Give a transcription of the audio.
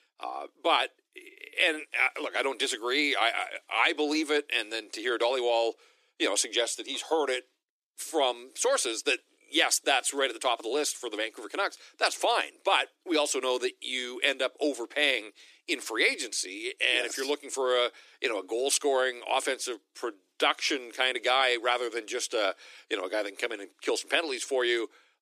Uh, but and uh, look, I don't disagree. I I, I believe it. And then to hear Dolly Wall, you know, suggest that he's heard it from sources that yes, that's right at the top of the list for the Vancouver Canucks. That's fine. But we also know that you end up overpaying. In free agency, and yes. if you're looking for a you know a goal scoring offensive production kind of guy rather than just a you know a guy that can come in and kill some penalties for you,